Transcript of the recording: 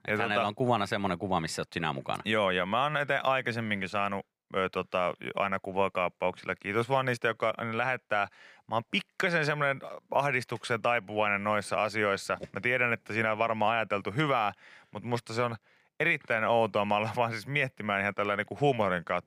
Täällä tuota, on kuvana semmoinen kuva, missä oot sinä mukana. Joo, ja mä oon eteen aikaisemminkin saanut ö, tota, aina kuvakaappauksilla. Kiitos vaan niistä, jotka lähettää. Mä oon pikkasen semmoinen ahdistuksen taipuvainen noissa asioissa. Mä tiedän, että siinä on varmaan ajateltu hyvää, mutta musta se on erittäin outoa. Mä vaan siis miettimään ihan tällainen niin huumorin